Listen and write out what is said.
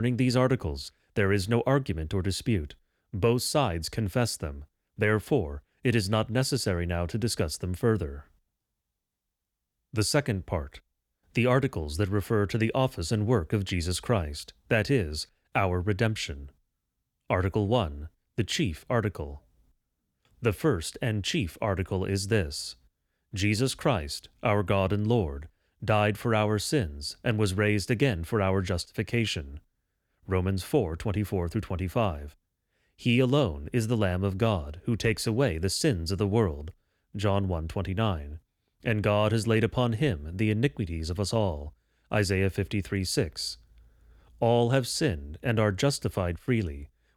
these articles there is no argument or dispute both sides confess them therefore it is not necessary now to discuss them further. the second part the articles that refer to the office and work of jesus christ that is our redemption article one the chief article the first and chief article is this. Jesus Christ, our God and Lord, died for our sins and was raised again for our justification. Romans 4.24-25. He alone is the Lamb of God who takes away the sins of the world. John 1.29. And God has laid upon him the iniquities of us all. Isaiah 6 All have sinned and are justified freely,